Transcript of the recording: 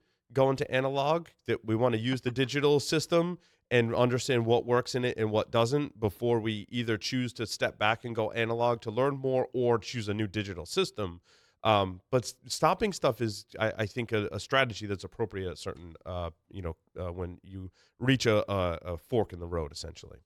going to analog that we want to use the digital system and understand what works in it and what doesn't before we either choose to step back and go analog to learn more or choose a new digital system um, but stopping stuff is i, I think a, a strategy that's appropriate at certain uh, you know uh, when you reach a, a, a fork in the road essentially